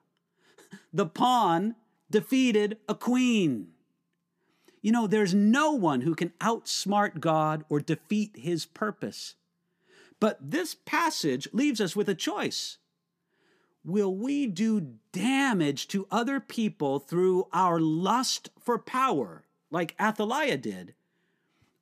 the pawn defeated a queen you know, there's no one who can outsmart God or defeat his purpose. But this passage leaves us with a choice. Will we do damage to other people through our lust for power, like Athaliah did?